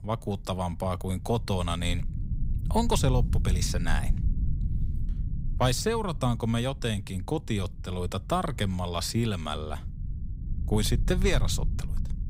vakuuttavampaa kuin kotona, niin onko se loppupelissä näin? Vai seurataanko me jotenkin kotiotteluita tarkemmalla silmällä kuin sitten